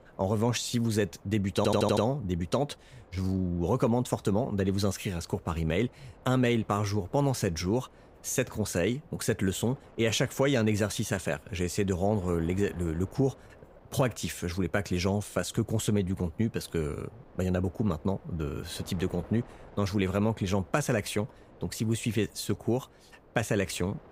En revanche, si vous êtes débutant, débutante, je vous recommande fortement d'aller vous inscrire à ce cours par email. Un mail par jour pendant sept jours. 7 conseils, donc 7 leçons. Et à chaque fois, il y a un exercice à faire. J'ai essayé de rendre le, le cours proactif. Je voulais pas que les gens fassent que consommer du contenu parce que, il bah, y en a beaucoup maintenant de ce type de contenu. Non, je voulais vraiment que les gens passent à l'action. Donc, si vous suivez ce cours, passez à l'action,